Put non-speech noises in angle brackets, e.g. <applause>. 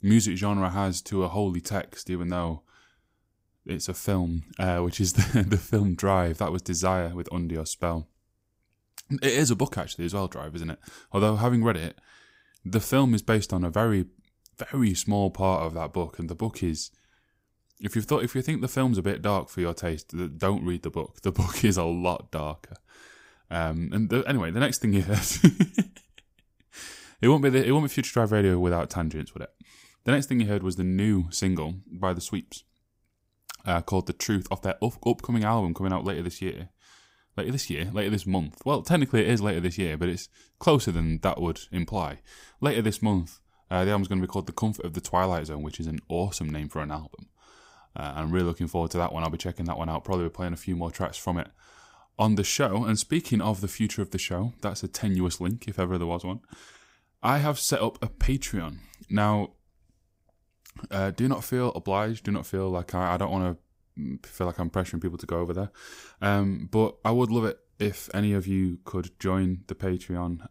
music genre has to a holy text, even though it's a film, uh, which is the, the film Drive. That was Desire with Under Your Spell. It is a book, actually, as well, Drive, isn't it? Although, having read it, the film is based on a very very small part of that book, and the book is—if you thought—if you think the film's a bit dark for your taste, don't read the book. The book is a lot darker. Um, and the, anyway, the next thing you heard—it <laughs> won't be—it won't be Future Drive Radio without tangents, would it? The next thing you heard was the new single by the Sweeps uh, called "The Truth" off their up, upcoming album coming out later this year. Later this year, later this month. Well, technically, it is later this year, but it's closer than that would imply. Later this month. Uh, the album's going to be called the comfort of the twilight zone, which is an awesome name for an album. Uh, i'm really looking forward to that one. i'll be checking that one out. probably be playing a few more tracks from it on the show. and speaking of the future of the show, that's a tenuous link, if ever there was one. i have set up a patreon. now, uh, do not feel obliged. do not feel like i, I don't want to feel like i'm pressuring people to go over there. Um, but i would love it if any of you could join the patreon.